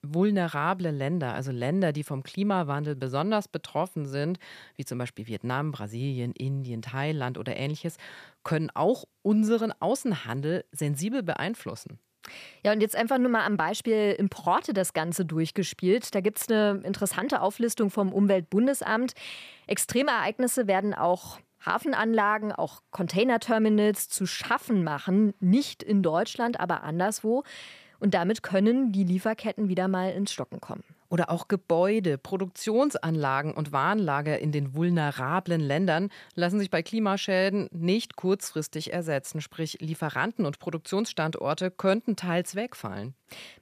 vulnerable Länder, also Länder, die vom Klima Wandel besonders betroffen sind, wie zum Beispiel Vietnam, Brasilien, Indien, Thailand oder Ähnliches, können auch unseren Außenhandel sensibel beeinflussen. Ja, und jetzt einfach nur mal am Beispiel Importe das Ganze durchgespielt. Da gibt es eine interessante Auflistung vom Umweltbundesamt. Extreme Ereignisse werden auch Hafenanlagen, auch Containerterminals zu schaffen machen, nicht in Deutschland, aber anderswo. Und damit können die Lieferketten wieder mal ins Stocken kommen. Oder auch Gebäude, Produktionsanlagen und Warenlager in den vulnerablen Ländern lassen sich bei Klimaschäden nicht kurzfristig ersetzen. Sprich Lieferanten und Produktionsstandorte könnten teils wegfallen.